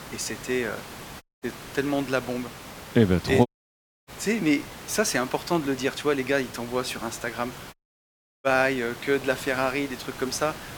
Et c'était, euh, c'était tellement de la bombe. Eh ben, trop et, Tu vois, mais ça, c'est important de le dire. Tu vois, les gars, ils t'envoient sur Instagram Dubaï, que de la Ferrari, des trucs comme ça.